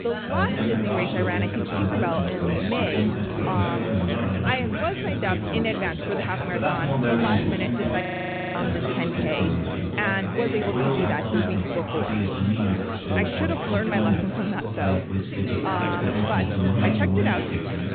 the last Disney race I ran, I think Tinkerbell in May, um, I was signed up in advance for the half marathon, but last minute decided on the 10K and was able to do that the week before. I should have learned my lesson from that though. Um, but I checked it out